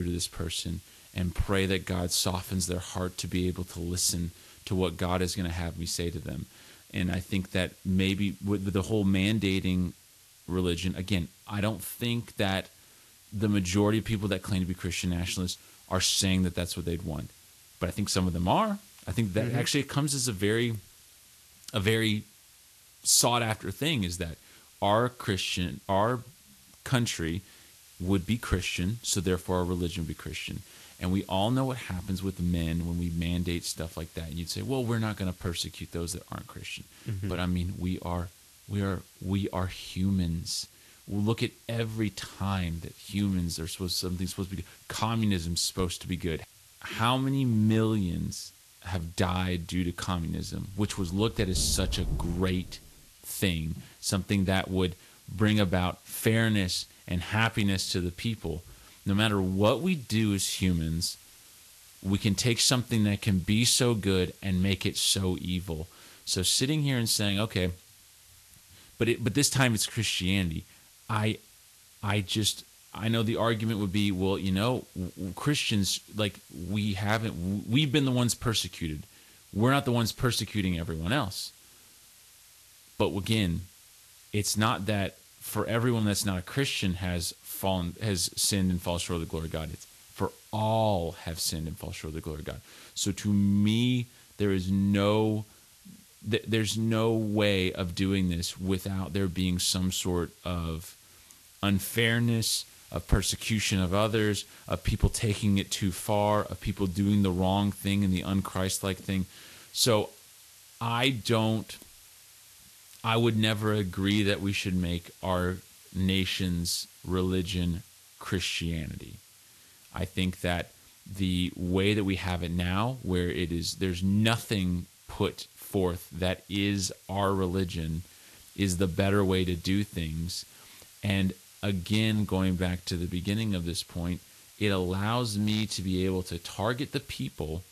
to this person and pray that God softens their heart to be able to listen to what God is going to have me say to them. And I think that maybe with the whole mandating religion, again, I don't think that the majority of people that claim to be christian nationalists are saying that that's what they'd want but i think some of them are i think that mm-hmm. actually it comes as a very a very sought after thing is that our christian our country would be christian so therefore our religion would be christian and we all know what happens with men when we mandate stuff like that and you'd say well we're not going to persecute those that aren't christian mm-hmm. but i mean we are we are we are humans we will look at every time that humans are supposed something supposed to be communism is supposed to be good how many millions have died due to communism which was looked at as such a great thing something that would bring about fairness and happiness to the people no matter what we do as humans we can take something that can be so good and make it so evil so sitting here and saying okay but it, but this time it's christianity I I just I know the argument would be well you know w- w- Christians like we haven't w- we've been the ones persecuted we're not the ones persecuting everyone else but again it's not that for everyone that's not a christian has fallen has sinned and fallen short of the glory of god it's for all have sinned and fallen short of the glory of god so to me there is no there's no way of doing this without there being some sort of unfairness, of persecution of others, of people taking it too far, of people doing the wrong thing and the unchristlike thing. So I don't, I would never agree that we should make our nation's religion Christianity. I think that the way that we have it now, where it is, there's nothing. Put forth that is our religion is the better way to do things. And again, going back to the beginning of this point, it allows me to be able to target the people